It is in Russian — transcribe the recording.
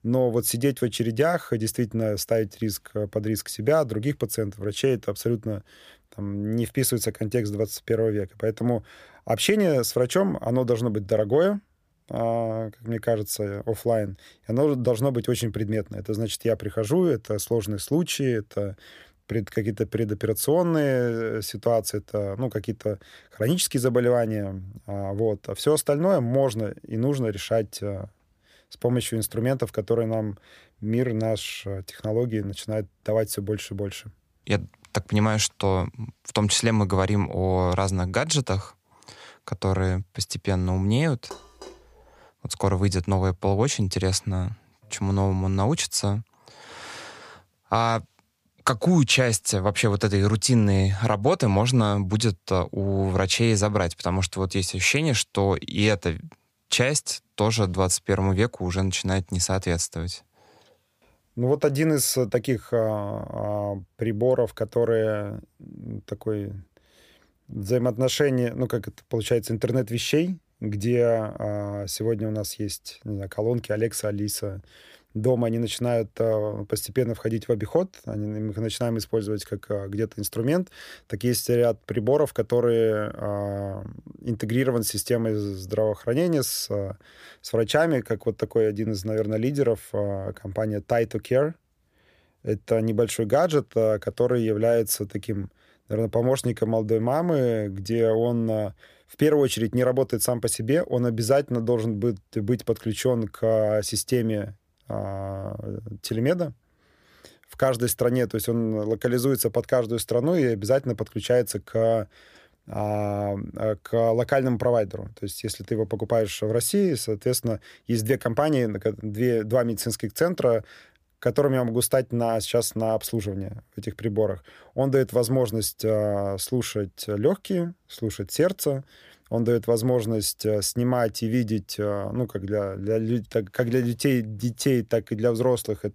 но вот сидеть в очередях действительно ставить риск под риск себя других пациентов врачей это абсолютно там, не вписывается в контекст 21 века поэтому общение с врачом оно должно быть дорогое как мне кажется офлайн оно должно быть очень предметно это значит я прихожу это сложные случаи это какие-то предоперационные ситуации, это ну какие-то хронические заболевания, вот, а все остальное можно и нужно решать с помощью инструментов, которые нам мир наш технологии начинает давать все больше и больше. Я так понимаю, что в том числе мы говорим о разных гаджетах, которые постепенно умнеют. Вот скоро выйдет новый Apple. очень интересно, чему новому он научится, а Какую часть вообще вот этой рутинной работы можно будет у врачей забрать? Потому что вот есть ощущение, что и эта часть тоже 21 веку уже начинает не соответствовать. Ну вот один из таких а, приборов, которые такой взаимоотношение, ну как это получается, интернет вещей, где а, сегодня у нас есть не знаю, колонки «Алекса, Алиса», дома они начинают а, постепенно входить в обиход, они, мы их начинаем использовать как а, где-то инструмент, так есть ряд приборов, которые а, интегрирован с системой здравоохранения, с, а, с врачами, как вот такой один из, наверное, лидеров, а, компания Taito Care. Это небольшой гаджет, а, который является таким, наверное, помощником молодой мамы, где он а, в первую очередь не работает сам по себе, он обязательно должен быть, быть подключен к а, системе Телемеда в каждой стране, то есть, он локализуется под каждую страну и обязательно подключается к, к локальному провайдеру. То есть, если ты его покупаешь в России, соответственно, есть две компании, две, два медицинских центра которым я могу стать на, сейчас на обслуживание в этих приборах. Он дает возможность э, слушать легкие, слушать сердце. Он дает возможность э, снимать и видеть, э, ну, как для, для так, как для детей, детей, так и для взрослых,